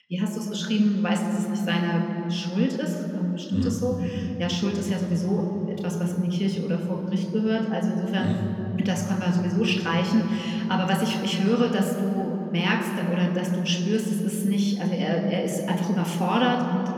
wie hast du es geschrieben? Du weißt, dass es nicht seine Schuld ist. Stimmt es mhm. so? Ja, Schuld ist ja sowieso etwas, was in die Kirche oder vor Gericht gehört. Also, insofern. Mhm. Das können wir sowieso streichen. Aber was ich, ich höre, dass du merkst oder dass du spürst, das ist nicht, also er, er ist einfach überfordert und